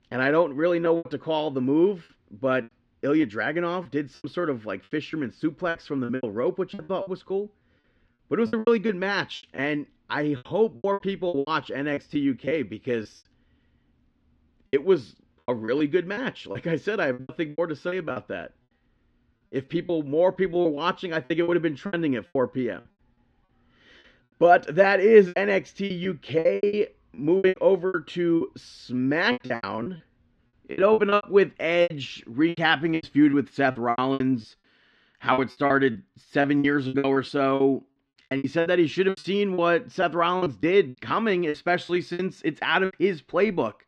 And I don't really know what to call the move, but Ilya Dragunov did some sort of like fisherman suplex from the middle rope, which I thought was cool. But it was a really good match, and I hope more people watch NXT UK because it was a really good match. Like I said, I have nothing more to say about that. If people more people were watching, I think it would have been trending at 4 p.m. But that is NXT UK moving over to SmackDown. It opened up with Edge recapping his feud with Seth Rollins, how it started seven years ago or so. And he said that he should have seen what Seth Rollins did coming, especially since it's out of his playbook.